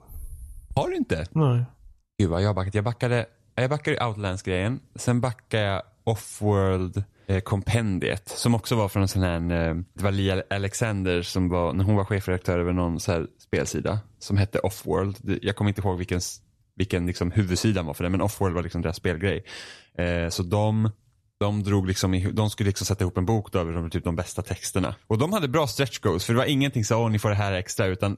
Har du inte? Nej. Gud vad jag har backat. Jag backade, jag backade Outlands-grejen. Sen backade jag Offworld-kompendiet. Eh, som också var från en sån här. Eh, det var Lia Alexander som var, när hon var chefredaktör över någon så här spelsida. Som hette Offworld. Jag kommer inte ihåg vilken, vilken liksom huvudsidan var för det, Men Offworld var liksom deras spelgrej. Eh, så de. De, drog liksom i, de skulle liksom sätta ihop en bok. Då hade de hade typ de bästa texterna. Och De hade bra stretch goals. För det var ingenting som, sa, ni får det här extra. Utan